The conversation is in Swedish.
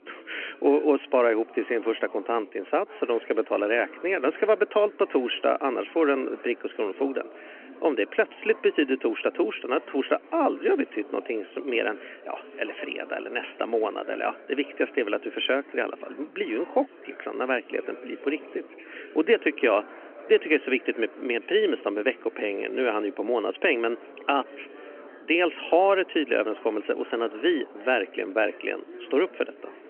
och, och spara ihop till sin första kontantinsats och de ska betala räkningar. De ska vara betald på torsdag annars får du en prick hos Kronofogden. Om det plötsligt betyder torsdag, torsdag när torsdag aldrig har betytt någonting mer än ja eller fredag eller nästa månad eller ja det viktigaste är väl att du försöker i alla fall. Det blir ju en chock liksom när verkligheten blir på riktigt och det tycker jag det tycker jag är så viktigt med Primus, då, med veckopengen, nu är han ju på månadspeng, men att dels ha det tydlig överenskommelse och sen att vi verkligen, verkligen står upp för detta.